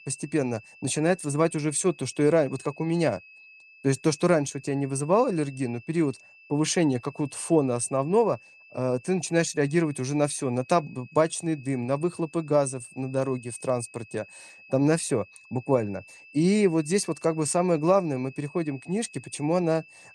постепенно, начинает вызывать уже все то, что и раньше, вот как у меня. То есть, то, что раньше у тебя не вызывало аллергию, но период повышения какого-то фона основного ты начинаешь реагировать уже на все, на бачный дым, на выхлопы газов на дороге, в транспорте, там на все буквально. И вот здесь вот как бы самое главное, мы переходим к книжке, почему она